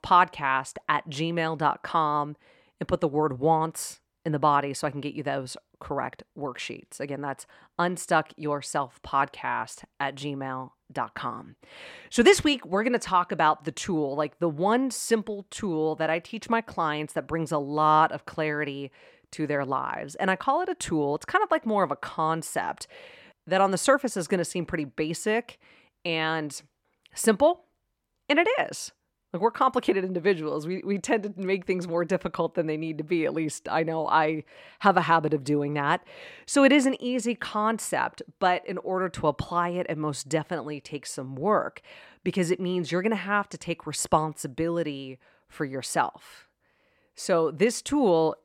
at gmail.com and put the word wants in the body so I can get you those correct worksheets. Again, that's unstuckyourselfpodcast at gmail.com. Com. So, this week we're going to talk about the tool, like the one simple tool that I teach my clients that brings a lot of clarity to their lives. And I call it a tool. It's kind of like more of a concept that on the surface is going to seem pretty basic and simple, and it is like we're complicated individuals we, we tend to make things more difficult than they need to be at least i know i have a habit of doing that so it is an easy concept but in order to apply it it most definitely takes some work because it means you're gonna have to take responsibility for yourself so this tool